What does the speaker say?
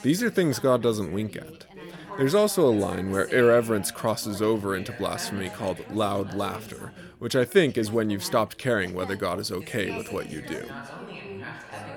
These are things God doesn't wink at. There's also a line where irreverence crosses over into blasphemy called loud laughter, which I think is when you've stopped caring whether God is okay with what you do.